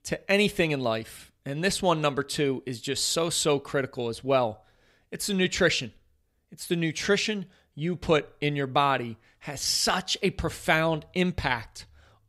to anything in life, and this one, number two, is just so, so critical as well. It's It's the nutrition. It's the nutrition you put in your body has such a profound impact